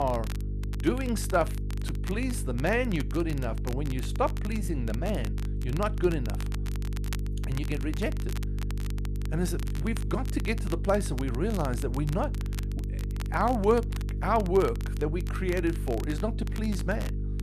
doing stuff. To please the man, you're good enough. But when you stop pleasing the man, you're not good enough. And you get rejected. And as we've got to get to the place that we realize that we're not. Our work, our work that we created for is not to please man.